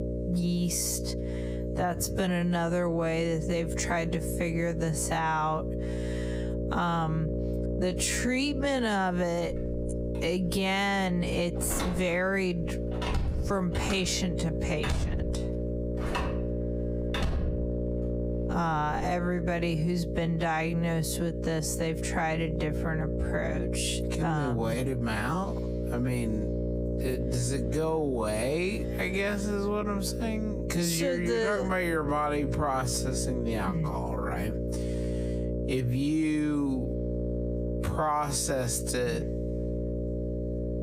yeast. That's mm-hmm. been another way that they've tried to figure this out. Um, the treatment of it, again, it's varied from patient to patient. Uh, everybody who's been diagnosed with this, they've tried a different approach. Can um, we wait them out? I mean, it, does it go away, I guess is what I'm saying? Because so you're, you're the, talking about your body processing the alcohol, mm-hmm. right? If you processed it.